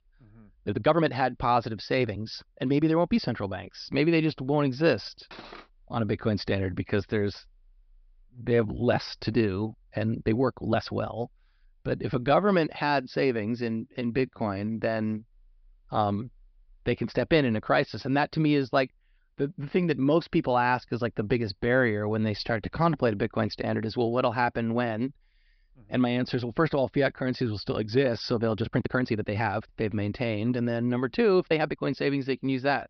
Mm-hmm. If the government had positive savings, and maybe there won't be central banks. Maybe they just won't exist on a Bitcoin standard because there's they have less to do. And they work less well. But if a government had savings in, in Bitcoin, then um, they can step in in a crisis. And that to me is like the, the thing that most people ask is like the biggest barrier when they start to contemplate a Bitcoin standard is well, what'll happen when? Mm-hmm. And my answer is well, first of all, fiat currencies will still exist. So they'll just print the currency that they have, they've maintained. And then number two, if they have Bitcoin savings, they can use that.